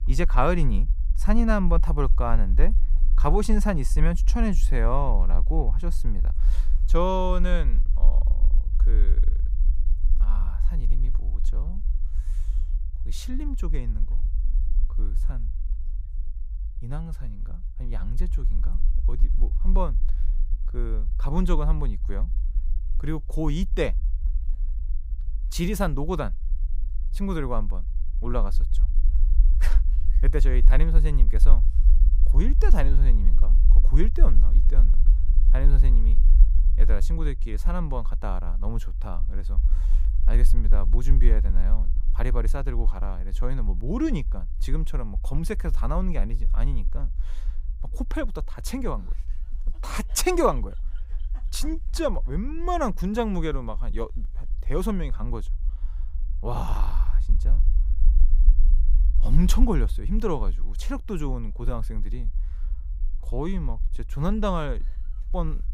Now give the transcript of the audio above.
이제 가을이니 산이나 한번 타볼까 하는데 가보신 산 있으면 추천해주세요 라고 하셨습니다. 저는 어 그아산 이름이 뭐죠? 거 신림 쪽에 있는 거그산 인왕산인가 아니면 양재 쪽인가 어디 뭐한번그 가본 적은 한번 있고요. 그리고 고2 때 지리산 노고단 친구들과 한번 올라갔었죠. 그때 저희 담임 선생님께서 고일 때 담임 선생님인가? 고일 때였나 이때였나? 담임 선생님이 얘들아 친구들끼리 산 한번 갔다 와라 너무 좋다. 그래서 알겠습니다. 뭐 준비해야 되나요? 바리바리 싸들고 가라. 이제 저희는 뭐 모르니까 지금처럼 뭐 검색해서 다 나오는 게 아니지 아니니까 코펠부터 다 챙겨 간 거예요. 다 챙겨 간 거예요. 진짜 막 웬만한 군장 무게로 막한 여, 대여섯 명이 간 거죠. 와 진짜. 엄청 걸렸어요. 힘들어가지고 체력도 좋은 고등학생들이 거의 막 조난당할